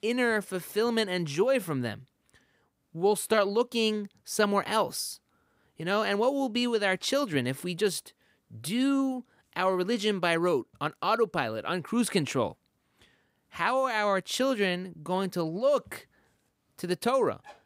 inner fulfillment and joy from them we'll start looking somewhere else you know and what will be with our children if we just do our religion by rote on autopilot on cruise control how are our children going to look to the torah